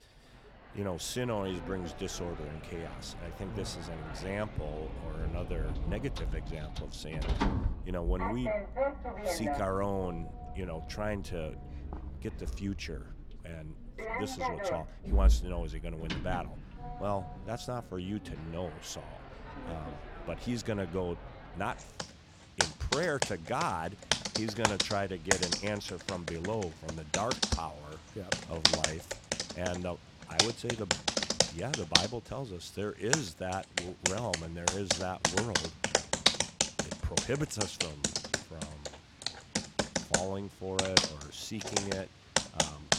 you know, sin always brings disorder and chaos, and I think mm. this is an example or another negative example of saying, you know, when we seek our own, you know, trying to get the future, and this is what Saul. He wants to know is he going to win the battle? Well, that's not for you to know, Saul. Um, but he's going to go not in prayer to God. He's going to try to get an answer from below, from the dark power yep. of life, and the, I would say the yeah, the Bible tells us there is that realm and there is that world. It prohibits us from from falling for it or seeking it, um,